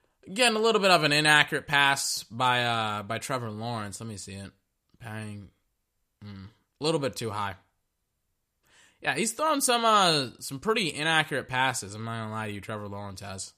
Again, a little bit of an inaccurate pass by uh by Trevor Lawrence. Let me see it. paying mm. a little bit too high. Yeah, he's thrown some uh, some pretty inaccurate passes. I'm not gonna lie to you, Trevor Lawrence has.